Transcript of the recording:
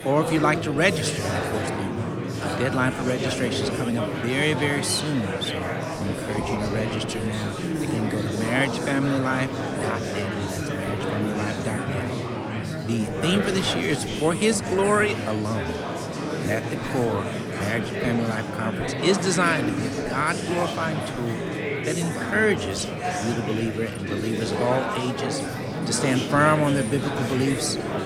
Or if you'd like to register, and of course, the uh, deadline for registration is coming up very, very soon. So we encourage you to register now. Again, go to marriagefamilylife.net. Again, that's marriagefamilylife.net. The theme for this year is For His Glory Alone. And at the core, Marriage and Family Life Conference is designed to be a God glorifying tool that encourages you, the believer, and believers of all ages to stand firm on their biblical beliefs